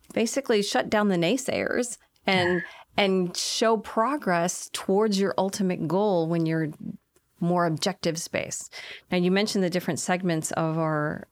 basically shut down the naysayers and and show progress towards your ultimate goal when you're more objective space. Now you mentioned the different segments of our,